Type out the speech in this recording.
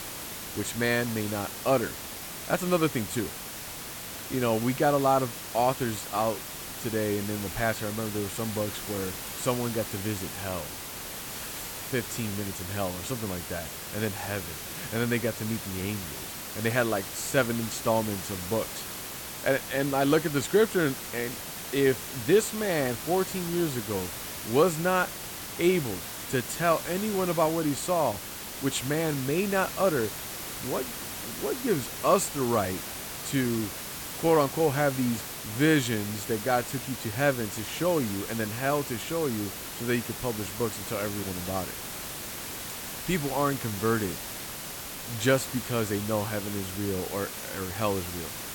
which man may not utter that's another thing too you know we got a lot of authors out today and in the past i remember there were some books where someone got to visit hell 15 minutes in hell or something like that and then heaven and then they got to meet the angels and they had like seven installments of books and and i look at the scripture and, and if this man 14 years ago was not able to tell anyone about what he saw, which man may not utter what what gives us the right to quote unquote have these visions that God took you to heaven to show you and then hell to show you so that you could publish books and tell everyone about it People aren't converted just because they know heaven is real or, or hell is real.